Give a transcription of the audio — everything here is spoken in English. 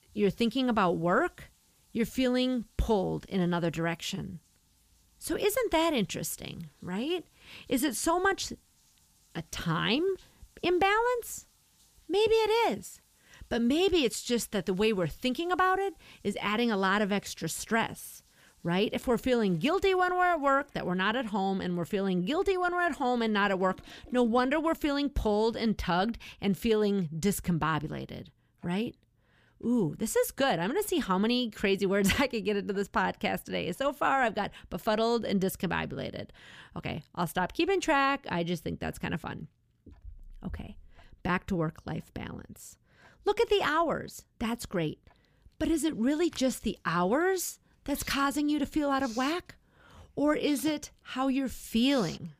you're thinking about work, you're feeling pulled in another direction. So, isn't that interesting, right? Is it so much a time imbalance? Maybe it is, but maybe it's just that the way we're thinking about it is adding a lot of extra stress, right? If we're feeling guilty when we're at work that we're not at home and we're feeling guilty when we're at home and not at work, no wonder we're feeling pulled and tugged and feeling discombobulated, right? Ooh, this is good. I'm gonna see how many crazy words I can get into this podcast today. So far, I've got befuddled and discombobulated. Okay, I'll stop keeping track. I just think that's kind of fun. Okay, back to work life balance. Look at the hours. That's great. But is it really just the hours that's causing you to feel out of whack? Or is it how you're feeling?